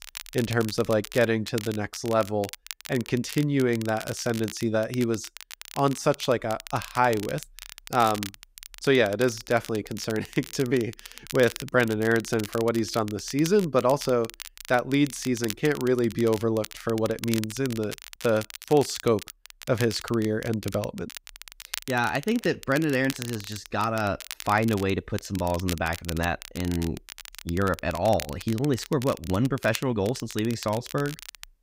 in terms of like getting to the next level and continuing that ascendancy that he was on such like a, a high with. Um so yeah, it is definitely concerning to me with Brendan Aronson for what he's done this season, but also that lead season can't really be overlooked for what it means in the, the full scope of his career and development. Yeah, I think that Brendan Aronson has just gotta find a way to put some balls in the back of the net in Europe at all. He's only scored, what, one professional goal since leaving Salzburg?